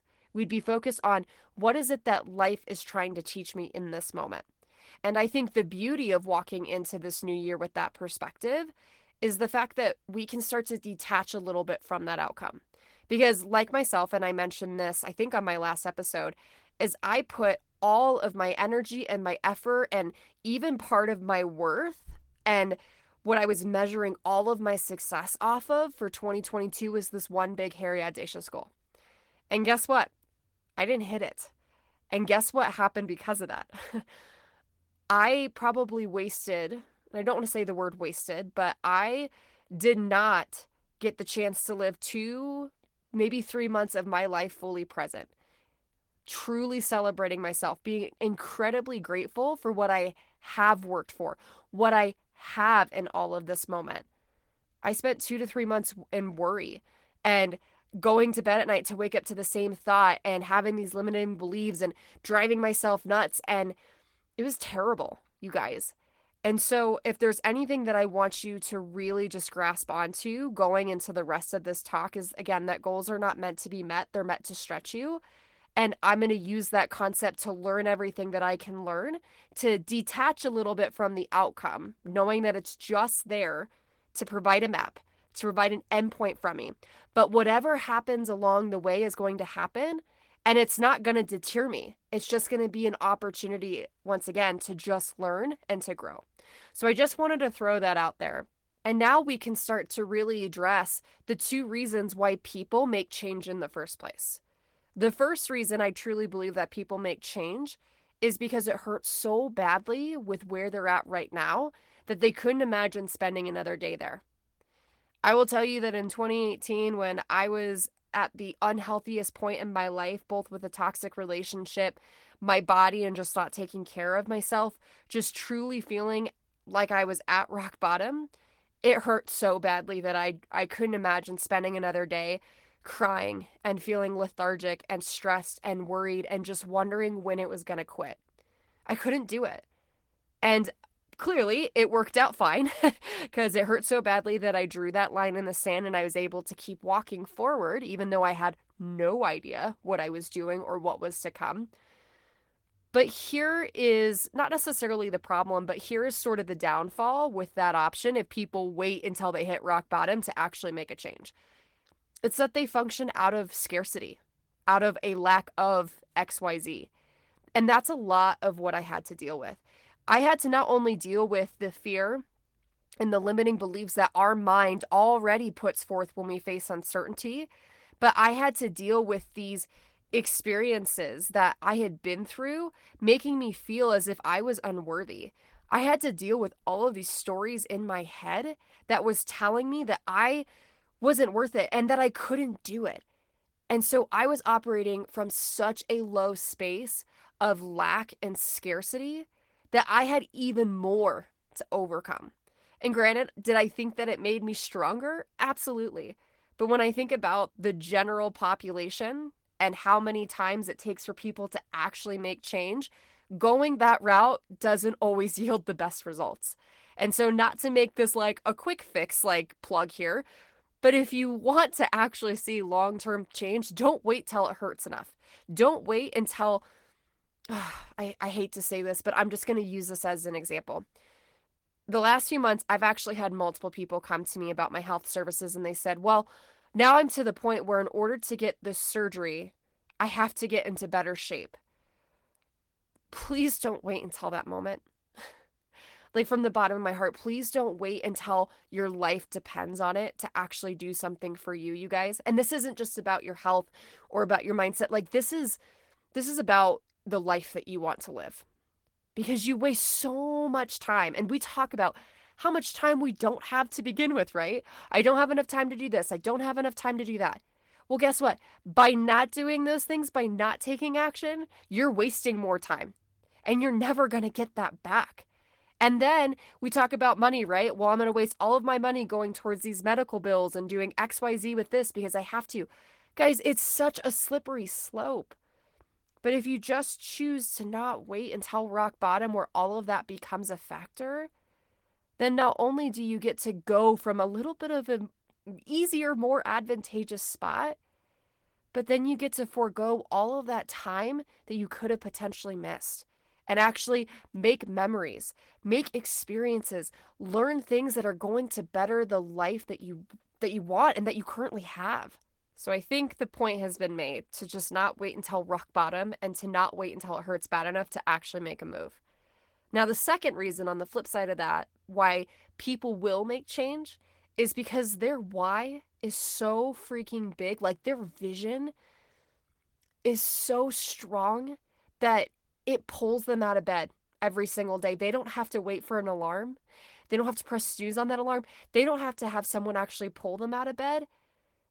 We'd be focused on what is it that life is trying to teach me in this moment. And I think the beauty of walking into this new year with that perspective. Is the fact that we can start to detach a little bit from that outcome. Because, like myself, and I mentioned this, I think, on my last episode, is I put all of my energy and my effort, and even part of my worth, and what I was measuring all of my success off of for 2022 was this one big, hairy, audacious goal. And guess what? I didn't hit it. And guess what happened because of that? I probably wasted. And I don't want to say the word wasted, but I did not get the chance to live two, maybe three months of my life fully present, truly celebrating myself, being incredibly grateful for what I have worked for, what I have in all of this moment. I spent two to three months in worry and going to bed at night to wake up to the same thought and having these limiting beliefs and driving myself nuts. And it was terrible, you guys. And so, if there's anything that I want you to really just grasp onto going into the rest of this talk, is again that goals are not meant to be met, they're meant to stretch you. And I'm going to use that concept to learn everything that I can learn to detach a little bit from the outcome, knowing that it's just there to provide a map, to provide an endpoint for me. But whatever happens along the way is going to happen. And it's not gonna deter me. It's just gonna be an opportunity, once again, to just learn and to grow. So I just wanted to throw that out there. And now we can start to really address the two reasons why people make change in the first place. The first reason I truly believe that people make change is because it hurts so badly with where they're at right now that they couldn't imagine spending another day there. I will tell you that in 2018, when I was at the unhealthiest point in my life both with a toxic relationship my body and just not taking care of myself just truly feeling like I was at rock bottom it hurt so badly that i i couldn't imagine spending another day crying and feeling lethargic and stressed and worried and just wondering when it was going to quit i couldn't do it and Clearly, it worked out fine because it hurt so badly that I drew that line in the sand and I was able to keep walking forward, even though I had no idea what I was doing or what was to come. But here is not necessarily the problem, but here is sort of the downfall with that option if people wait until they hit rock bottom to actually make a change. It's that they function out of scarcity, out of a lack of XYZ. And that's a lot of what I had to deal with. I had to not only deal with the fear and the limiting beliefs that our mind already puts forth when we face uncertainty, but I had to deal with these experiences that I had been through, making me feel as if I was unworthy. I had to deal with all of these stories in my head that was telling me that I wasn't worth it and that I couldn't do it. And so I was operating from such a low space of lack and scarcity. That I had even more to overcome. And granted, did I think that it made me stronger? Absolutely. But when I think about the general population and how many times it takes for people to actually make change, going that route doesn't always yield the best results. And so, not to make this like a quick fix, like plug here, but if you want to actually see long term change, don't wait till it hurts enough. Don't wait until Oh, I, I hate to say this but i'm just going to use this as an example the last few months i've actually had multiple people come to me about my health services and they said well now i'm to the point where in order to get this surgery i have to get into better shape please don't wait until that moment like from the bottom of my heart please don't wait until your life depends on it to actually do something for you you guys and this isn't just about your health or about your mindset like this is this is about the life that you want to live because you waste so much time. And we talk about how much time we don't have to begin with, right? I don't have enough time to do this. I don't have enough time to do that. Well, guess what? By not doing those things, by not taking action, you're wasting more time and you're never going to get that back. And then we talk about money, right? Well, I'm going to waste all of my money going towards these medical bills and doing XYZ with this because I have to. Guys, it's such a slippery slope but if you just choose to not wait until rock bottom where all of that becomes a factor then not only do you get to go from a little bit of an easier more advantageous spot but then you get to forego all of that time that you could have potentially missed and actually make memories make experiences learn things that are going to better the life that you that you want and that you currently have so I think the point has been made to just not wait until rock bottom and to not wait until it hurts bad enough to actually make a move. Now the second reason on the flip side of that why people will make change is because their why is so freaking big, like their vision is so strong that it pulls them out of bed every single day. They don't have to wait for an alarm. They don't have to press snooze on that alarm. They don't have to have someone actually pull them out of bed.